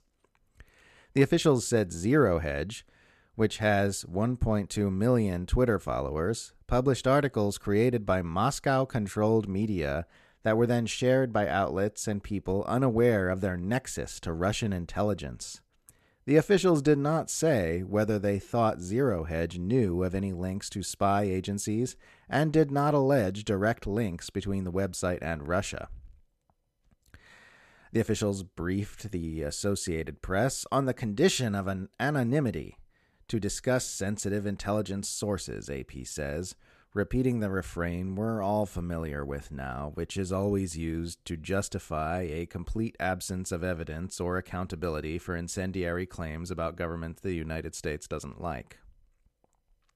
The officials said Zero Hedge, which has 1.2 million Twitter followers, published articles created by Moscow controlled media that were then shared by outlets and people unaware of their nexus to Russian intelligence the officials did not say whether they thought zero hedge knew of any links to spy agencies and did not allege direct links between the website and russia the officials briefed the associated press on the condition of an anonymity to discuss sensitive intelligence sources ap says Repeating the refrain we're all familiar with now, which is always used to justify a complete absence of evidence or accountability for incendiary claims about governments the United States doesn't like.